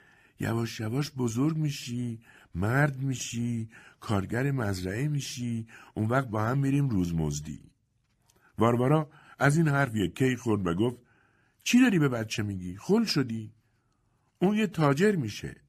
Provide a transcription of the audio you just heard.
یواش یواش بزرگ میشی، مرد میشی، کارگر مزرعه میشی، اون وقت با هم میریم روزمزدی. واروارا از این حرف یک کی خورد و گفت چی داری به بچه میگی؟ خل شدی؟ اون یه تاجر میشه.